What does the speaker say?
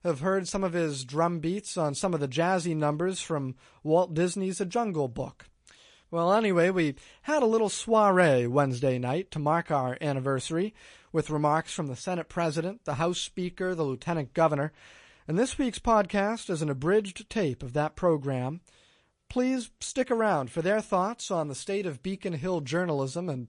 have heard some of his drumbeats on some of the jazzy numbers from Walt Disney's A Jungle Book. Well, anyway, we had a little soiree Wednesday night to mark our anniversary with remarks from the Senate President, the House Speaker, the Lieutenant Governor. And this week's podcast is an abridged tape of that program. Please stick around for their thoughts on the state of Beacon Hill journalism and